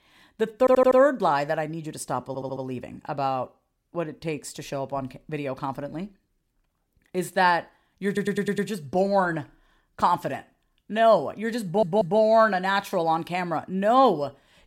The third lie that I need you to stop believing about what it takes to show up on video confidently is that you're just born confident. No, you're just born a natural on camera. No